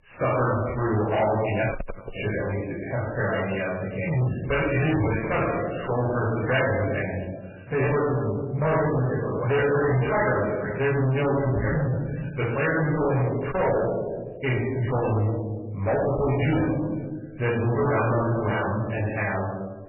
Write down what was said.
suffered through all of the episodes should at least have a fair idea of the game. Mm-hmm. But it, it is what it sounds like. It's Trolls versus Dragons. And they and, work in markedly different ways. They're, they're entirely different. There's no comparison. Mm-hmm. The player controlling Trolls is controlling multiple units. That move around on the ground and have